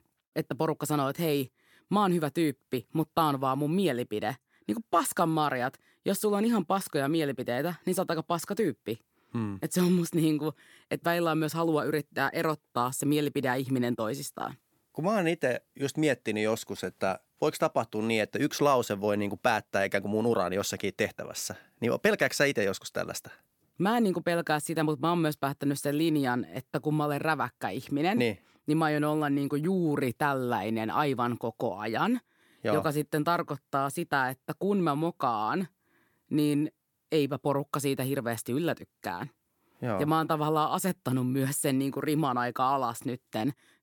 että porukka sanoo, että hei, mä oon hyvä tyyppi, mutta tää on vaan mun mielipide. Niin kuin paskan marjat, jos sulla on ihan paskoja mielipiteitä, niin sä oot aika paska tyyppi. Hmm. Että se on musta niin kuin, että on myös halua yrittää erottaa se mielipideä ihminen toisistaan. Kun mä oon itse just miettinyt joskus, että voiko tapahtua niin, että yksi lause voi niin kuin päättää ikään kuin mun urani jossakin tehtävässä. Niin pelkäätkö sä itse joskus tällaista? Mä en niin kuin pelkää sitä, mutta mä oon myös päättänyt sen linjan, että kun mä olen räväkkä ihminen. Niin. Niin mä aion olla niinku juuri tällainen aivan koko ajan, Joo. joka sitten tarkoittaa sitä, että kun mä mokaan, niin eipä porukka siitä hirveästi yllätykään. Joo. Ja mä oon tavallaan asettanut myös sen niinku rihman aika alas nytten